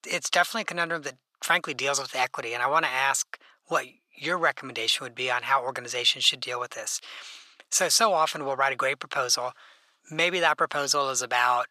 it's definitely a conundrum that frankly deals with equity. And I want to ask, what your recommendation would be on how organizations should deal with this so so often we'll write a great proposal maybe that proposal is about